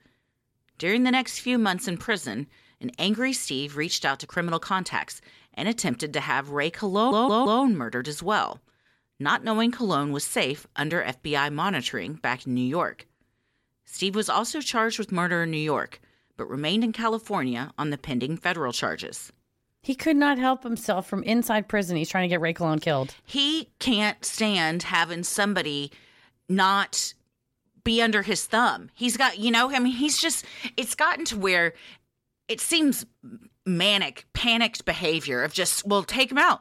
During the next few months in prison, an angry Steve reached out to criminal contacts and attempted to have Ray Cologne murdered as well not knowing cologne was safe under fbi monitoring back in new york steve was also charged with murder in new york but remained in california on the pending federal charges. he could not help himself from inside prison he's trying to get ray cologne killed he can't stand having somebody not be under his thumb he's got you know i mean he's just it's gotten to where it seems manic, panicked behavior of just, we'll take him out,